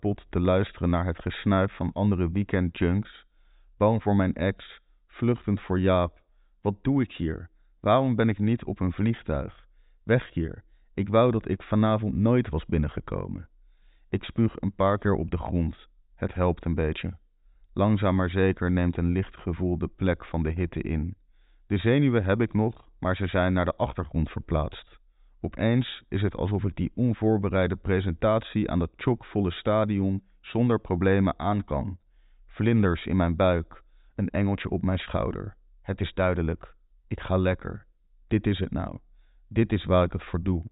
pot te luisteren naar het gesnuip van andere weekendjunks, bang voor mijn ex, vluchtend voor Jaap, wat doe ik hier? Waarom ben ik niet op een vliegtuig? Weg hier, ik wou dat ik vanavond nooit was binnengekomen. Ik spuug een paar keer op de grond, het helpt een beetje. Langzaam maar zeker neemt een licht gevoel de plek van de hitte in. De zenuwen heb ik nog, maar ze zijn naar de achtergrond verplaatst. Opeens is het alsof ik die onvoorbereide presentatie aan dat chokvolle stadion zonder problemen aan kan. Vlinders in mijn buik, een engeltje op mijn schouder. Het is duidelijk: ik ga lekker. Dit is het nou. Dit is waar ik het voor doe.